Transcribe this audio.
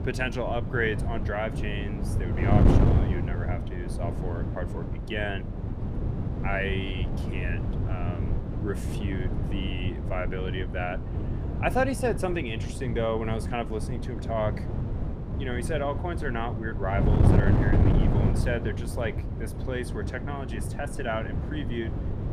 Potential upgrades on drive chains, they would be optional. You would never have to solve for a hard fork again. I can't um, refute the viability of that. I thought he said something interesting though when I was kind of listening to him talk. You know, he said all coins are not weird rivals that are inherently evil. Instead, they're just like this place where technology is tested out and previewed